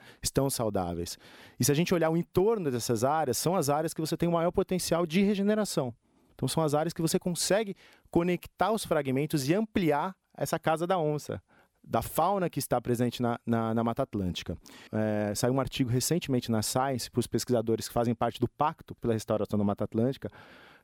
estão saudáveis. E se a gente olhar o entorno dessas áreas, são as áreas que você tem o maior potencial de regeneração. Então são as áreas que você consegue conectar os fragmentos e ampliar essa casa da onça. Da fauna que está presente na, na, na Mata Atlântica. É, saiu um artigo recentemente na Science para os pesquisadores que fazem parte do Pacto pela Restauração da Mata Atlântica,